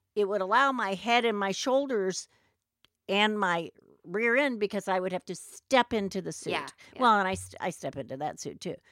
it would allow my head and my shoulders and my rear end because I would have to step into the suit. Yeah, yeah. Well, and I st- I step into that suit too.